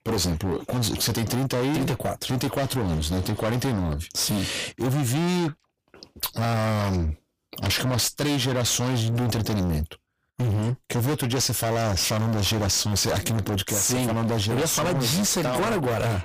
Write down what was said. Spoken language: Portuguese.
Por exemplo, você tem 30 aí? 34. 34 anos, né? Eu tenho 49. Eu vivi ah, acho que umas três gerações do entretenimento. Uhum. que eu vi outro dia você falar, falando das gerações aqui no podcast sim. Você falando das gerações eu ia falar disso agora tava, agora